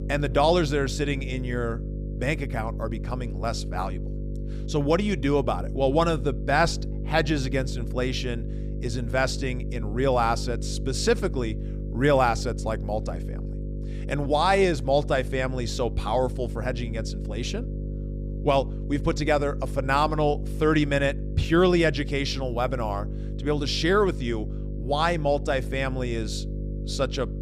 uh, and the dollars that are sitting in your bank account are becoming less valuable. So, what do you do about it? Well, one of the best hedges against inflation is investing in real assets, specifically real assets like multifamily. And why is multifamily so powerful for hedging against inflation? Well, we've put together a phenomenal 30 minute, purely educational webinar to be able to share with you why multifamily is such a